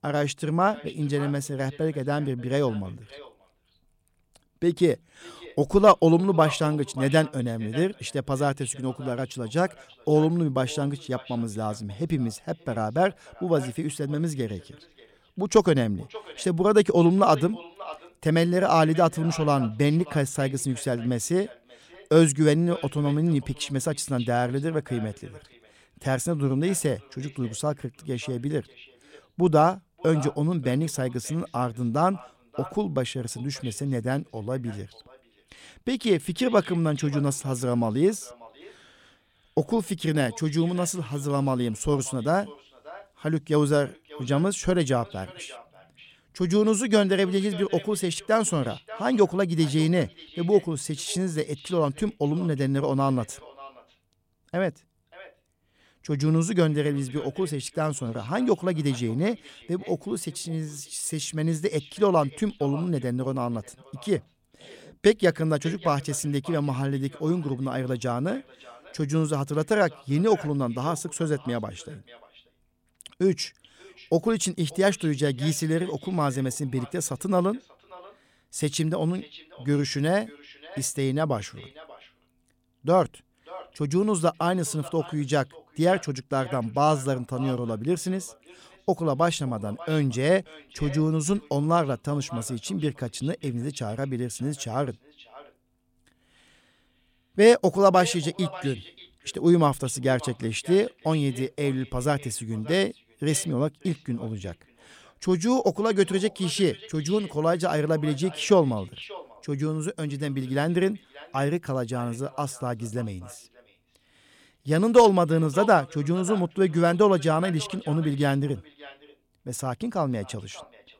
araştırma ve incelemesi rehberlik eden bir birey olmalıdır. Peki, Okula olumlu başlangıç neden önemlidir? İşte pazartesi günü okullar açılacak. Olumlu bir başlangıç yapmamız lazım. Hepimiz hep beraber bu vazife üstlenmemiz gerekir. Bu çok önemli. İşte buradaki olumlu adım temelleri ailede atılmış olan benlik saygısının yükselmesi, özgüvenini, otonominin pekişmesi açısından değerlidir ve kıymetlidir. Tersine durumda ise çocuk duygusal kırıklık yaşayabilir. Bu da önce onun benlik saygısının ardından okul başarısının düşmesi neden olabilir. Peki fikir bakımından çocuğu nasıl hazırlamalıyız? Okul fikrine çocuğumu nasıl hazırlamalıyım sorusuna da Haluk Yavuzer hocamız şöyle cevap vermiş. Çocuğunuzu gönderebileceğiniz bir okul seçtikten sonra hangi okula gideceğini ve bu okulu seçişinizde etkili olan tüm olumlu nedenleri ona anlatın. Evet. Çocuğunuzu gönderebileceğiniz bir okul seçtikten sonra hangi okula gideceğini ve bu okulu seçmenizde etkili olan tüm olumlu nedenleri ona anlatın. 2. İki pek yakında çocuk bahçesindeki ve mahalledeki oyun grubuna ayrılacağını çocuğunuzu hatırlatarak yeni okulundan daha sık söz etmeye başlayın. 3. Okul için ihtiyaç duyacağı giysileri ve okul malzemesini birlikte satın alın. Seçimde onun görüşüne, isteğine başvurun. 4. Çocuğunuzla aynı sınıfta okuyacak diğer çocuklardan bazılarını tanıyor olabilirsiniz. Okula başlamadan önce Çocuğunuzun onlarla tanışması için birkaçını evinize çağırabilirsiniz, çağırın. Ve okula başlayacak ilk gün, işte uyum haftası gerçekleşti. 17 Eylül pazartesi günde resmi olarak ilk gün olacak. Çocuğu okula götürecek kişi, çocuğun kolayca ayrılabileceği kişi olmalıdır. Çocuğunuzu önceden bilgilendirin, ayrı kalacağınızı asla gizlemeyiniz. Yanında olmadığınızda da çocuğunuzun mutlu ve güvende olacağına ilişkin onu bilgilendirin ve sakin kalmaya çalışın.